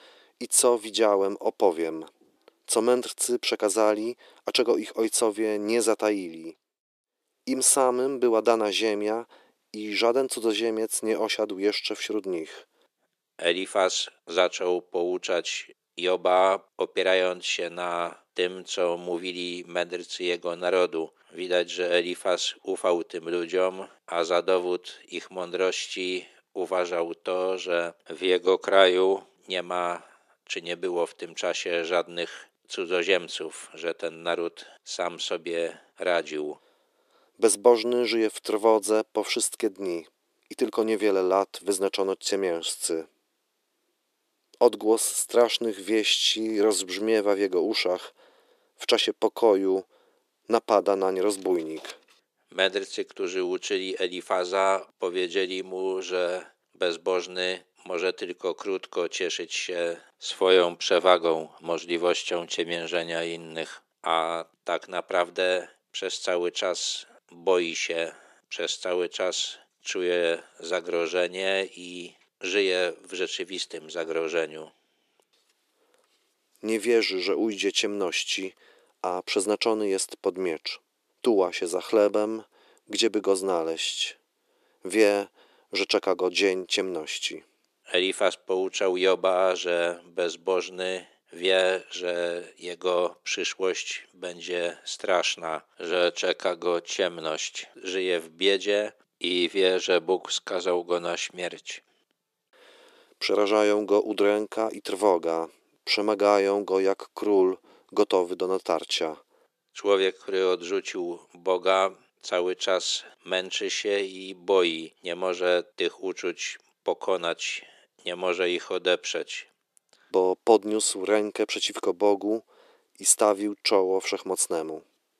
i co widziałem opowiem. Co mędrcy przekazali, a czego ich ojcowie nie zataili. Im samym była dana ziemia i żaden cudzoziemiec nie osiadł jeszcze wśród nich. Elifas zaczął pouczać Joba, opierając się na... Tym, co mówili mędrcy jego narodu. Widać, że Elifas ufał tym ludziom, a za dowód ich mądrości uważał to, że w jego kraju nie ma, czy nie było w tym czasie żadnych cudzoziemców, że ten naród sam sobie radził. Bezbożny żyje w trwodze po wszystkie dni i tylko niewiele lat wyznaczono ciemięzcy. Odgłos strasznych wieści rozbrzmiewa w jego uszach. W czasie pokoju napada nań rozbójnik. Mędrcy, którzy uczyli Elifaza, powiedzieli mu, że bezbożny może tylko krótko cieszyć się swoją przewagą, możliwością ciemiężenia innych, a tak naprawdę przez cały czas boi się, przez cały czas czuje zagrożenie i żyje w rzeczywistym zagrożeniu. Nie wierzy, że ujdzie ciemności, a przeznaczony jest pod miecz. Tuła się za chlebem, gdzieby go znaleźć. Wie, że czeka go dzień ciemności. Elifas pouczał Joba, że bezbożny, wie, że jego przyszłość będzie straszna, że czeka go ciemność. Żyje w biedzie i wie, że Bóg skazał go na śmierć. Przerażają go udręka i trwoga. Przemagają go jak król gotowy do natarcia. Człowiek, który odrzucił Boga, cały czas męczy się i boi, nie może tych uczuć pokonać, nie może ich odeprzeć. Bo podniósł rękę przeciwko Bogu i stawił czoło wszechmocnemu.